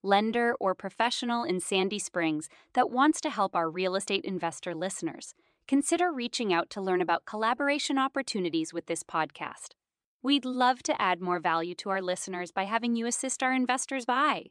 Lender or professional in Sandy Springs that wants to help our real estate investor listeners, consider reaching out to learn about collaboration opportunities with this podcast. We'd love to add more value to our listeners by having you assist our investors buy,